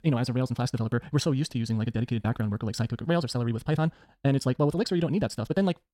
you know, as a Rails and Flask developer, we're so used to using like a dedicated background worker like with Rails or Celery with Python. And it's like, well, with Elixir, you don't need that stuff. But then like